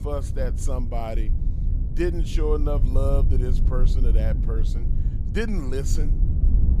at somebody, didn't show enough love to this person or that person, didn't listen.